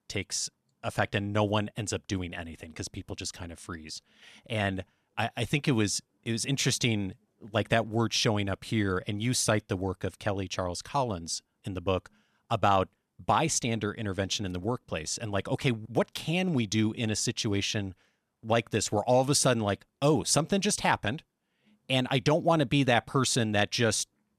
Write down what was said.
takes effect and no one ends up doing anything because people just kind of freeze. And I, I think it was it was interesting, like that word showing up here. And you cite the work of Kelly Charles Collins in the book about bystander intervention in the workplace. And like, okay, what can we do in a situation like this where all of a sudden, like, oh, something just happened. And I don't want to be that person that just